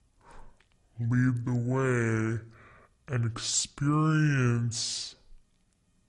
lead the way and experience